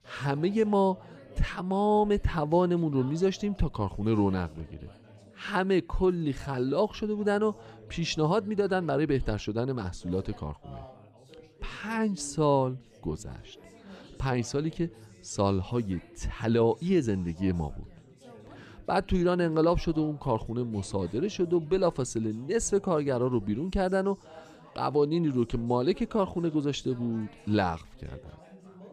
همه ما تمام توانمون رو میذاشتیم تا کارخونه رونق بگیره همه کلی خلاق شده بودن و پیشنهاد میدادند برای بهتر شدن محصولات کارخونه پنج سال گذشت پنج سالی که سالهای طلایی زندگی ما بود بعد تو ایران انقلاب شد و اون کارخونه مصادره شد و بلافاصله نصف کارگرا رو بیرون کردن و قوانینی رو که مالک کارخونه گذاشته بود لغو کردن